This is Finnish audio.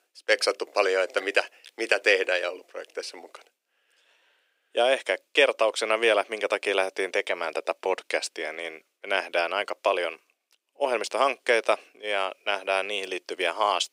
speksattu paljon, että mitä, mitä tehdään ja ollut projekteissa mukana. Ja ehkä kertauksena vielä, minkä takia lähdettiin tekemään tätä podcastia, niin me nähdään aika paljon ohjelmistohankkeita ja nähdään niihin liittyviä